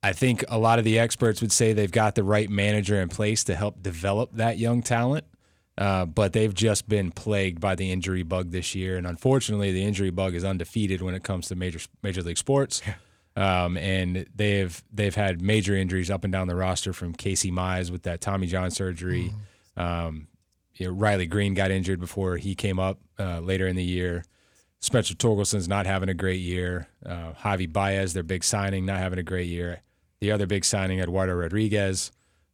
I think a lot of the experts would say they've got the right manager in place to help develop that young talent, uh, but they've just been plagued by the injury bug this year. And unfortunately, the injury bug is undefeated when it comes to major major league sports. Um, and they have they've had major injuries up and down the roster from Casey Mize with that Tommy John surgery. Mm. Um, Riley Green got injured before he came up uh, later in the year. Spencer Torgerson's not having a great year. Uh, Javi Baez, their big signing, not having a great year. The other big signing, Eduardo Rodriguez,